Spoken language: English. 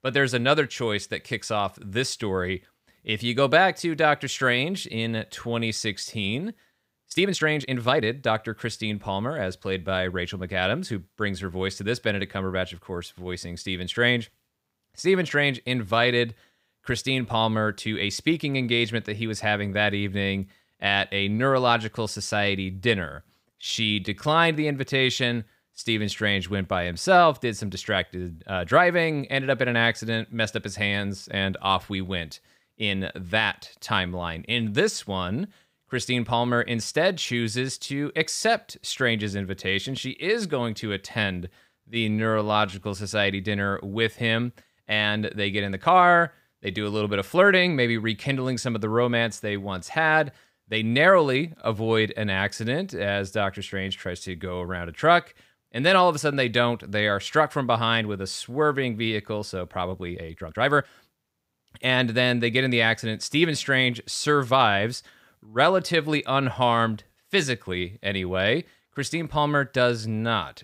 But there's another choice that kicks off this story. If you go back to Doctor Strange in 2016, Stephen Strange invited Dr. Christine Palmer, as played by Rachel McAdams, who brings her voice to this. Benedict Cumberbatch, of course, voicing Stephen Strange. Stephen Strange invited Christine Palmer to a speaking engagement that he was having that evening at a Neurological Society dinner. She declined the invitation. Stephen Strange went by himself, did some distracted uh, driving, ended up in an accident, messed up his hands, and off we went in that timeline. In this one, Christine Palmer instead chooses to accept Strange's invitation. She is going to attend the Neurological Society dinner with him, and they get in the car. They do a little bit of flirting, maybe rekindling some of the romance they once had. They narrowly avoid an accident as Doctor Strange tries to go around a truck. And then all of a sudden they don't. They are struck from behind with a swerving vehicle, so probably a drunk driver. And then they get in the accident. Stephen Strange survives relatively unharmed, physically anyway. Christine Palmer does not.